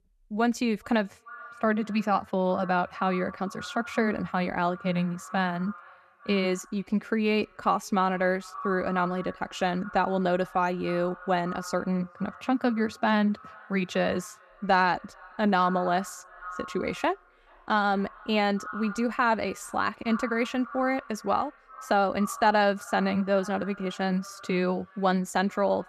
once you've kind of started to be thoughtful about how your accounts are structured and how you're allocating these your spend. Is you can create cost monitors through anomaly detection that will notify you when a certain kind of chunk of your spend reaches that anomalous situation. Um, and we do have a Slack integration for it as well. So instead of sending those notifications to one central